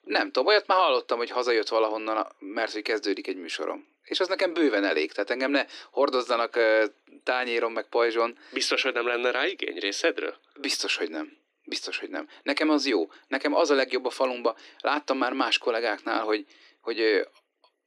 Nem tudom, olyat már hallottam, hogy hazajött valahonnan, mert hogy kezdődik egy műsorom. És az nekem bőven elég. Tehát engem ne hordozzanak tányéron, meg pajzson. Biztos, hogy nem lenne rá igény részedről? Biztos, hogy nem. Biztos, hogy nem. Nekem az jó. Nekem az a legjobb a falumba. Láttam már más kollégáknál, hogy, hogy